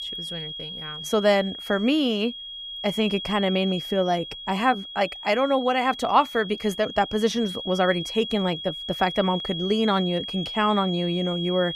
She was doing her thing. Yeah. So then for me, I think it kind of made me feel like I have like I don't know what I have to offer because that that position was already taken like the the fact that mom could lean on you it can count on you you know you were